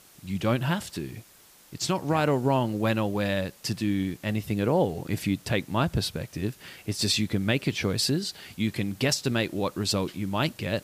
You don't have to. It's not right or wrong when or where to do anything at all. If you take my perspective, it's just you can make your choices, you can guesstimate what result you might get,